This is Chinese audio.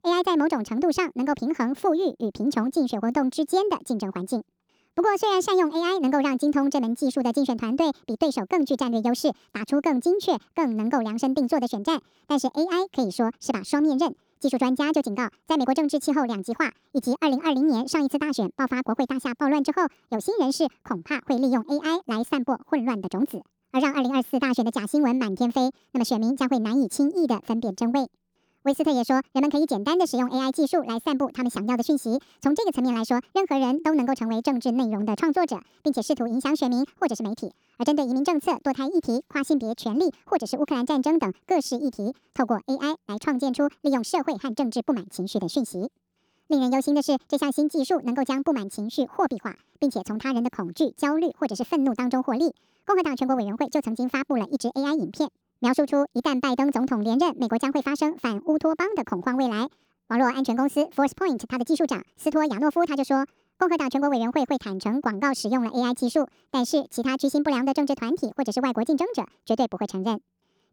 AI 在某种程度上能够平衡富裕与贫穷竞选活动之间的竞争环境。不过，虽然善用 AI 能够让精通这门技术的竞选团队比对手更具战略优势，打出更精确、更能够量身定做的选战，但是 AI 可以说是把双面刃。技术专家就警告，在美国政治气候两极化。以及二零二零年上一次大选爆发国会大厦暴乱之后，有心人士恐怕会利用 AI 来散播混乱的种子，而让二零二四大选的假新闻满天飞，那么选民将会难以轻易的分辨真伪。韦斯特也说，人们可以简单的使用 AI 技术来散布他们想要的讯息。从这个层面来说，任何人都能够成为政治内容的创作者，并且试图影响选民或者是媒体。而针对移民政策、堕胎议题、跨性别权利，或者是乌克兰战争等各式议题，透过 AI 来创建出利用社会和政治不满情绪的讯息。令人忧心的是，这项新技术能够将不满情绪货币化，并且从他人的恐惧、焦虑或者是愤怒当中获利。共和党全国委员会就曾经发布了一支 AI 影片，描述出一旦拜登总统连任，美国将会发生反乌托邦的恐慌未来。网络安全公司 Forcepoint，它的技术长斯托亚诺夫他就说，共和党全国委员会会坦承广告使用了 AI 技术。但是，其他居心不良的政治团体或者是外国竞争者绝对不会承认